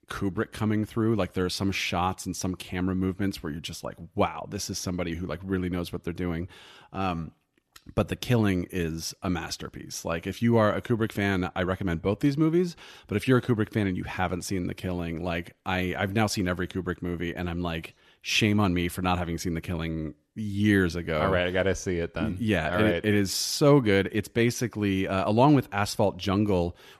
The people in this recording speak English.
kubrick coming through like there are some shots and some camera movements where you're just like wow this is somebody who like really knows what they're doing Um, but the killing is a masterpiece like if you are a kubrick fan i recommend both these movies but if you're a kubrick fan and you haven't seen the killing like i i've now seen every kubrick movie and i'm like shame on me for not having seen the killing years ago all right i gotta see it then yeah it, right. it, it is so good it's basically uh, along with asphalt jungle